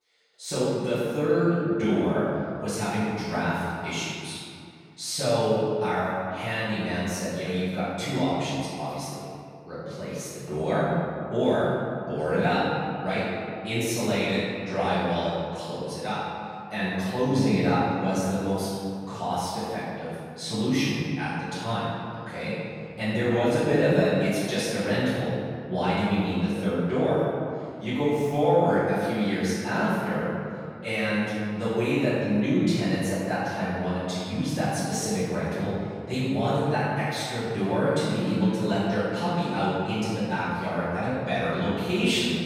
So the third door was having draft issues. So our handyman said, you know, you've got two options, obviously, replace the door or board it up, right? Insulate it, drywall it, close it up. And closing it up was the most cost effective solution at the time. Okay and there was a bit of a it's just a rental why do we need the third door you go forward a few years after and the way that the new tenants at that time wanted to use that specific rental they wanted that extra door to be able mm-hmm. to let their puppy out into the backyard at a better location